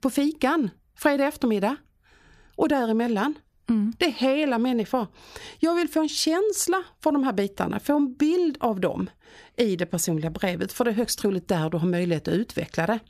på fikan, fredag eftermiddag och däremellan. Mm. Det är hela människor. Jag vill få en känsla för de här bitarna, få en bild av dem i det personliga brevet, för det är högst troligt där du har möjlighet att utveckla det.